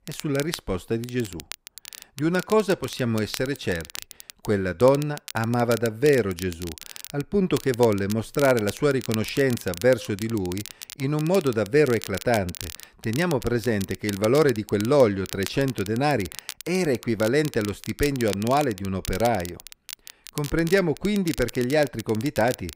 e sulla risposta di Gesù. Di una cosa possiamo essere certi. Quella donna amava davvero Gesù, al punto che volle mostrare la sua riconoscenza verso di lui in un modo davvero eclatante. Teniamo presente che il valore di quell'olio, 300 denari, era equivalente allo stipendio annuale di un operaio. Comprendiamo quindi perché gli altri convitati